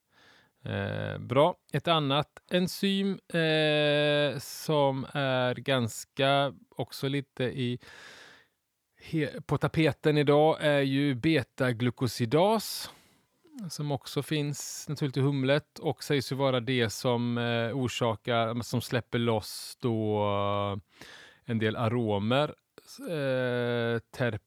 eh, bra. Ett annat enzym eh, som är ganska också lite i, he, på tapeten idag är ju beta beta-glukosidas som också finns naturligt i humlet och sägs vara det som orsakar, som släpper loss då en del aromer.